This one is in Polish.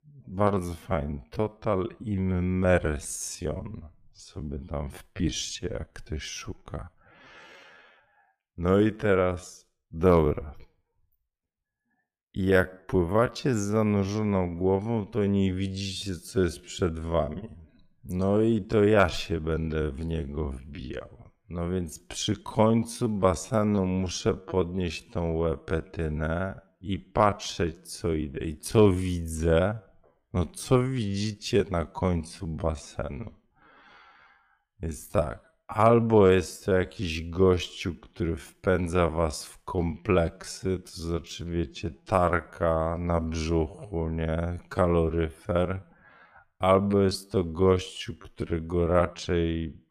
Bardzo fajnie. Total Immersion. Sobie tam wpiszcie, jak ktoś szuka. No i teraz, dobra. I Jak pływacie z zanurzoną głową, to nie widzicie, co jest przed Wami. No i to ja się będę w niego wbijał. No więc przy końcu basenu muszę podnieść tą łepetynę i patrzeć, co idę. I co widzę? No co widzicie na końcu basenu? Więc tak, albo jest to jakiś gościu, który wpędza was w kompleksy, to znaczy wiecie, tarka na brzuchu, nie? Kaloryfer, albo jest to gościu, którego raczej.